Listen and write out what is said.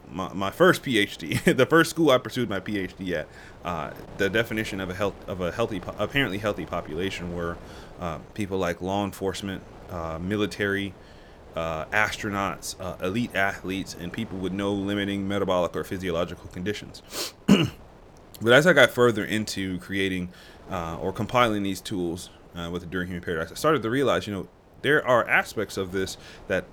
my, my first phd the first school i pursued my phd at uh the definition of a health of a healthy apparently healthy population were um, uh, people like law enforcement uh military uh astronauts uh, elite athletes and people with no limiting metabolic or physiological conditions but as i got further into creating uh, or compiling these tools uh, with the during human paradox i started to realize you know there are aspects of this that